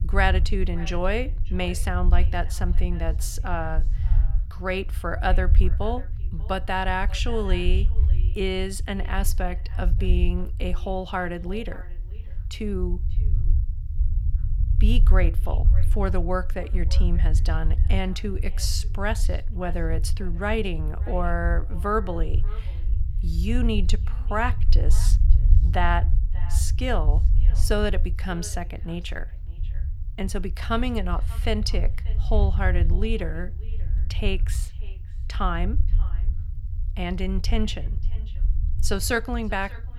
gratitude and joy may sound like that's something that's uh, great for other people but that actually is an aspect of being a wholehearted leader to be grateful for the work that your team has done and to express it, whether it's through writing or verbally. You need to practice that skill so that it becomes second nature. And so, becoming an authentic, wholehearted leader takes time and intention. So, circling back